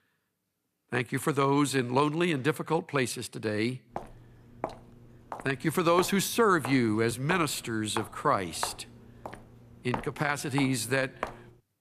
Thank you for those in lonely and difficult places today. Thank you for those who serve you as ministers of Christ in capacities that